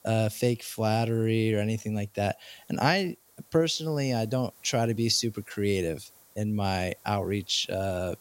uh, fake flattery or anything like that. And I personally, I don't try to be super creative in my outreach. Uh,